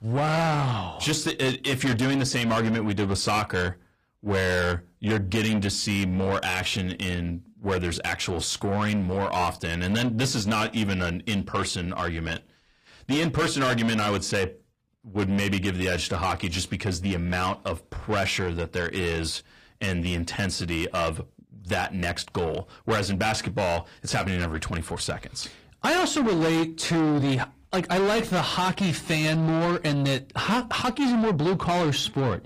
Wow. Just the, if you're doing the same argument we did with soccer, where you're getting to see more action in where there's actual scoring more often. And then this is not even an in person argument. The in person argument, I would say, would maybe give the edge to hockey just because the amount of pressure that there is and the intensity of that next goal. Whereas in basketball, it's happening every 24 seconds. I also relate to the, like, I like the hockey fan more, and that ho- hockey is a more blue collar sport.